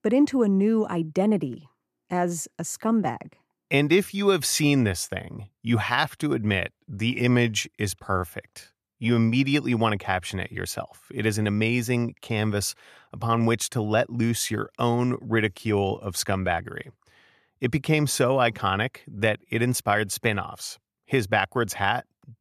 but into a new identity as a scumbag. And if you have seen this thing, you have to admit the image is perfect. You immediately want to caption it yourself. It is an amazing canvas upon which to let loose your own ridicule of scumbaggery. It became so iconic that it inspired spin offs. His backwards hat,